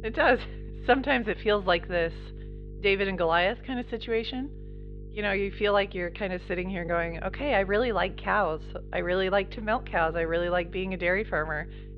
it does sometimes it feels like this david and goliath kind of situation you know, you feel like you're kind of sitting here going, "Okay, I really like cows. I really like to milk cows. I really like being a dairy farmer."